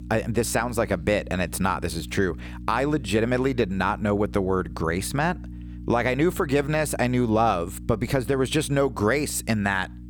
I, this sounds like a bit, and it's not. This is true. I legitimately did not know what the word grace meant. Like I knew forgiveness, I knew love, but because there was just no grace in that,